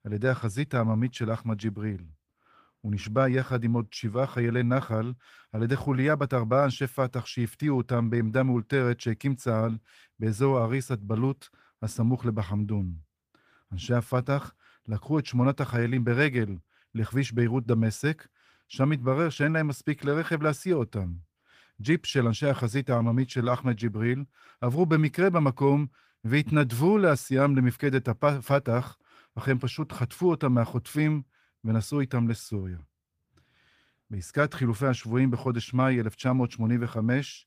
על ידי החזית העממית של אחמד ג'יבריל. הוא נשבע יחד עם עוד שבעה חיילי נחל על ידי חוליה בת ארבעה אנשי פת"ח שהפתיעו אותם בעמדה מאולתרת שהקים צה"ל באזור עריסת בלוט הסמוך לבחמדון. אנשי הפת"ח לקחו את שמונת החיילים ברגל לכביש ביירות דמשק, שם התברר שאין להם מספיק לרכב להסיע אותם. ג'יפ של אנשי החזית העממית של אחמד ג'יבריל עברו במקרה במקום והתנדבו להסיעם למפקדת הפת"ח, אך הם פשוט חטפו אותם מהחוטפים ונסעו איתם לסוריה. בעסקת חילופי השבויים בחודש מאי